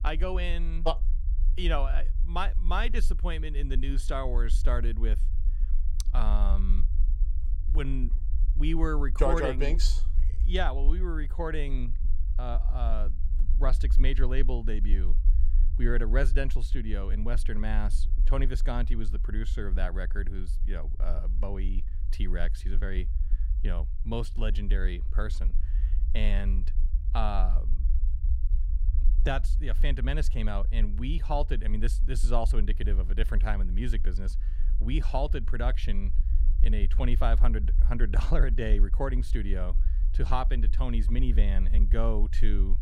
I go in. Uh, you know, my my disappointment in the new Star Wars started with, um, when we were recording. R. R. Yeah, well, we were recording uh, uh, the Rustic's major label debut. We were at a residential studio in Western Mass. Tony Visconti was the producer of that record. Who's you know uh, Bowie T Rex? He's a very, you know, most legendary person, and. um... That's the yeah, Phantom Menace came out, and we halted i mean this this is also indicative of a different time in the music business. We halted production in a 2500 hundred hundred dollar a day recording studio to hop into Tony's minivan and go to